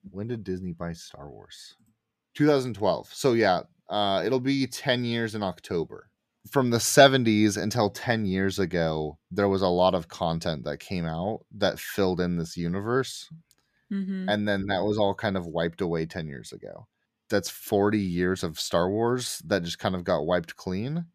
when did Disney buy Star Wars? 2012. So, yeah, uh, it'll be 10 years in October. From the 70s until 10 years ago, there was a lot of content that came out that filled in this universe. Mm-hmm. And then that was all kind of wiped away 10 years ago. That's 40 years of Star Wars that just kind of got wiped clean.